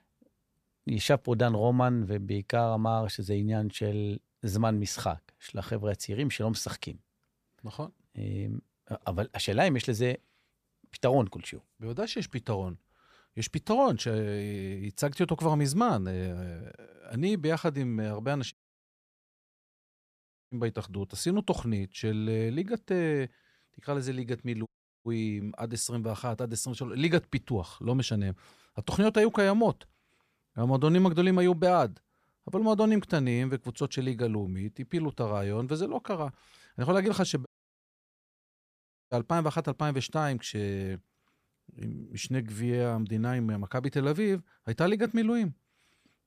ישב פה דן רומן ובעיקר אמר שזה עניין של זמן משחק, של החבר'ה הצעירים שלא משחקים. נכון. אבל השאלה אם יש לזה פתרון כלשהו. בוודאי שיש פתרון. יש פתרון שהצגתי אותו כבר מזמן. אני ביחד עם הרבה אנשים בהתאחדות, עשינו תוכנית של ליגת... תקרא לזה ליגת מילואים, עד 21, עד 23, ליגת פיתוח, לא משנה. התוכניות היו קיימות. המועדונים הגדולים היו בעד. אבל מועדונים קטנים וקבוצות של ליגה לאומית הפילו את הרעיון, וזה לא קרה. אני יכול להגיד לך שב-2001-2002, כששני גביעי המדינה עם מכבי תל אביב, הייתה ליגת מילואים.